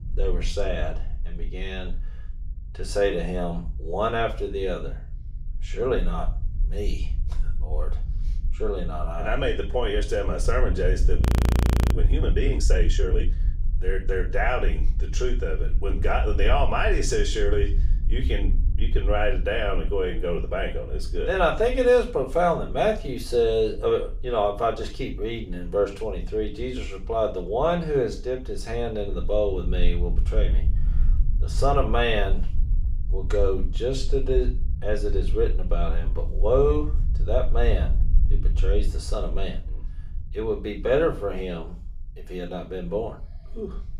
They were sad and began to say to him one after the other, Surely not me, Lord. Surely not I And I made the point yesterday in my sermon, Jace, that when human beings say surely, they're they're doubting the truth of it. When God when the Almighty says surely, you can you can write it down and go ahead and go to the bank on it. it's good. And then I think it is profound that Matthew says, you know, if I just keep reading in verse twenty three, Jesus replied, "The one who has dipped his hand into the bowl with me will betray me. The Son of Man will go just as it is written about him. But woe to that man who betrays the Son of Man! It would be better for him if he had not been born." Whew.